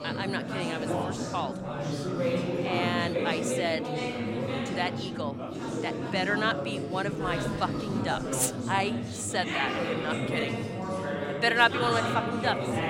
I'm not kidding. I was first appalled. And I said to that eagle, that better not be one of my fucking ducks. I said that. I am not kidding. That better not be one of my fucking ducks.